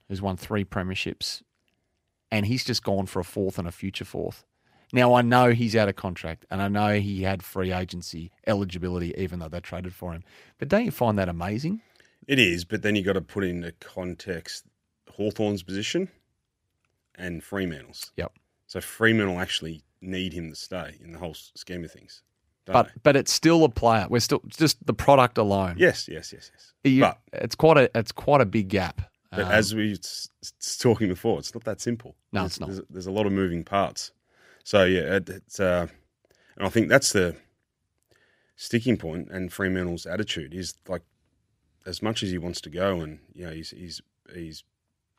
who's won three premierships and he's just gone for a fourth and a future fourth. Now, I know he's out of contract and I know he had free agency eligibility, even though they traded for him. But don't you find that amazing? It is, but then you've got to put into context Hawthorne's position and Fremantle's. Yep. So, Fremantle actually need him to stay in the whole scheme of things. But but it's still a player. We're still just the product alone. Yes, yes, yes, yes. You, but it's quite a it's quite a big gap. Um, but as we're talking before, it's not that simple. No, there's, it's not. There's, there's a lot of moving parts. So yeah, it, it's. uh, And I think that's the sticking point And Fremantle's attitude is like, as much as he wants to go, and you know, he's he's